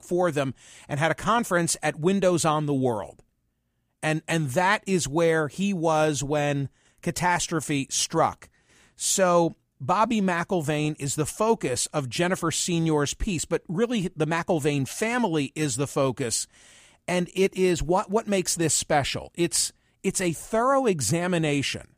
for them, and had a conference at Windows on the World, and and that is where he was when catastrophe struck. So Bobby McIlvaine is the focus of Jennifer Senior's piece, but really the McIlvaine family is the focus, and it is what what makes this special. It's it's a thorough examination.